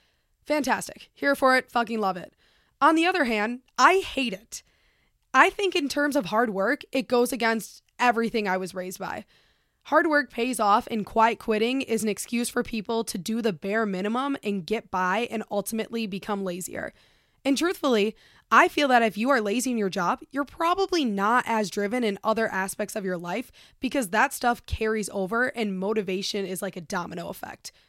Fantastic. Here for it. Fucking love it. On the other hand, I hate it. I think, in terms of hard work, it goes against everything I was raised by. Hard work pays off, and quiet quitting is an excuse for people to do the bare minimum and get by and ultimately become lazier. And truthfully, I feel that if you are lazy in your job, you're probably not as driven in other aspects of your life because that stuff carries over and motivation is like a domino effect.